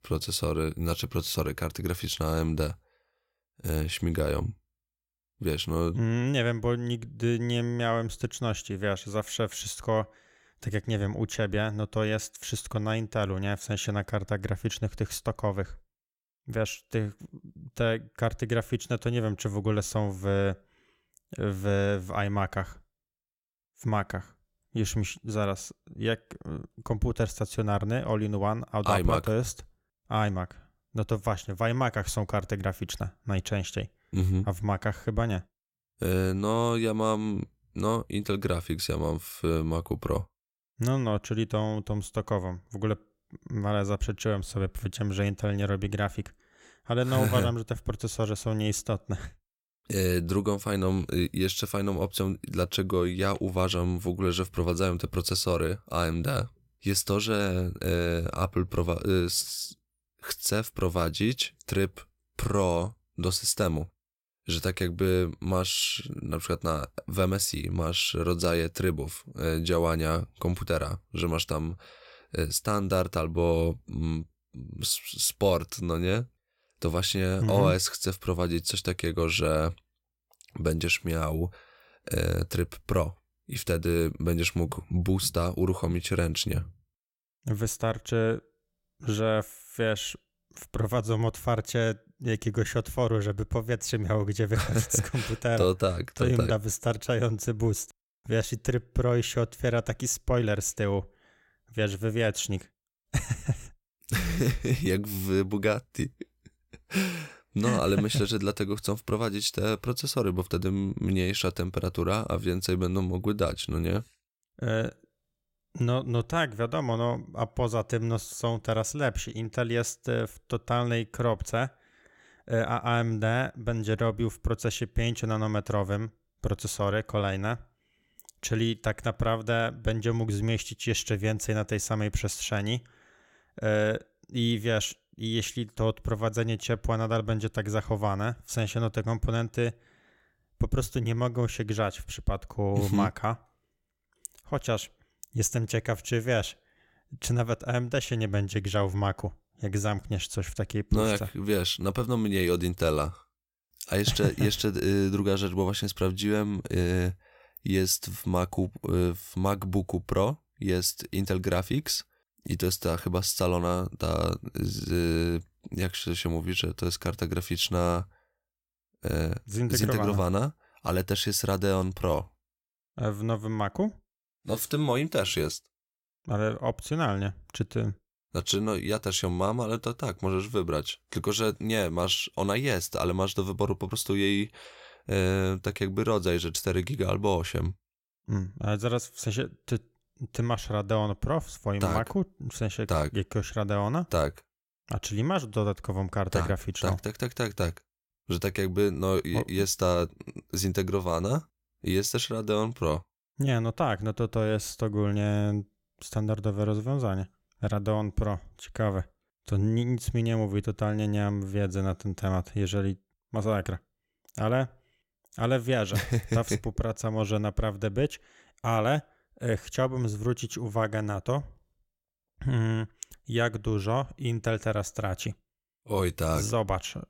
procesory, znaczy procesory karty graficzne AMD śmigają. Wiesz, no. Nie wiem, bo nigdy nie miałem styczności, wiesz. Zawsze wszystko, tak jak nie wiem, u Ciebie, no to jest wszystko na Intelu, nie? W sensie na kartach graficznych tych stokowych. Wiesz, tych, te karty graficzne, to nie wiem, czy w ogóle są w, w, w iMacach. W Macach. Już mi zaraz, jak komputer stacjonarny, All-in-One, a od to jest iMac. No to właśnie, w iMacach są karty graficzne najczęściej, mm-hmm. a w Macach chyba nie. E, no, ja mam, no, Intel Graphics ja mam w Macu Pro. No, no, czyli tą, tą stokową. W ogóle, ale zaprzeczyłem sobie, powiedziałem, że Intel nie robi grafik, ale no, uważam, że te w procesorze są nieistotne. Yy, drugą fajną, yy, jeszcze fajną opcją, dlaczego ja uważam w ogóle, że wprowadzają te procesory AMD, jest to, że yy, Apple prowa- yy, s- chce wprowadzić tryb Pro do systemu. Że tak jakby masz na przykład na, w MSI, masz rodzaje trybów yy, działania komputera, że masz tam yy, standard albo yy, sport, no nie. To właśnie mhm. OS chce wprowadzić coś takiego, że będziesz miał e, tryb Pro i wtedy będziesz mógł Boosta uruchomić ręcznie. Wystarczy, że, wiesz, wprowadzą otwarcie jakiegoś otworu, żeby powietrze miało gdzie wychodzić z komputera. to tak, to, to tak. To im da wystarczający boost. Wiesz, i tryb Pro i się otwiera taki spoiler z tyłu. Wiesz, wywiecznik. Jak w Bugatti. No, ale myślę, że dlatego chcą wprowadzić te procesory, bo wtedy mniejsza temperatura, a więcej będą mogły dać, no nie? No, no tak, wiadomo, no a poza tym, no, są teraz lepsi. Intel jest w totalnej kropce, a AMD będzie robił w procesie 5-nanometrowym procesory kolejne. Czyli tak naprawdę będzie mógł zmieścić jeszcze więcej na tej samej przestrzeni. I wiesz. I jeśli to odprowadzenie ciepła nadal będzie tak zachowane, w sensie no te komponenty po prostu nie mogą się grzać w przypadku mhm. Maca. Chociaż jestem ciekaw, czy wiesz, czy nawet AMD się nie będzie grzał w Macu, jak zamkniesz coś w takiej plastice? No jak, wiesz, na pewno mniej od Intela. A jeszcze, jeszcze y, druga rzecz, bo właśnie sprawdziłem: y, jest w, Macu, y, w MacBooku Pro, jest Intel Graphics. I to jest ta chyba scalona, ta z, jak się to się mówi, że to jest karta graficzna e, zintegrowana. zintegrowana, ale też jest Radeon Pro. A w nowym Macu? No w tym moim też jest. Ale opcjonalnie, czy ty? Znaczy, no ja też ją mam, ale to tak, możesz wybrać. Tylko, że nie, masz... ona jest, ale masz do wyboru po prostu jej, e, tak jakby, rodzaj, że 4 giga albo 8. Hmm, ale zaraz w sensie ty. Ty masz Radeon Pro w swoim tak, Macu? W sensie tak, jakiegoś Radeona? Tak. A czyli masz dodatkową kartę tak, graficzną? Tak, tak, tak, tak, tak. Że tak jakby, no, no, jest ta zintegrowana i jest też Radeon Pro. Nie, no tak. No to to jest ogólnie standardowe rozwiązanie. Radeon Pro. Ciekawe. To nic mi nie mówi. Totalnie nie mam wiedzy na ten temat, jeżeli masakra. Ale, ale wierzę. Ta współpraca może naprawdę być, ale... Chciałbym zwrócić uwagę na to, jak dużo Intel teraz traci. Oj, tak. Zobacz.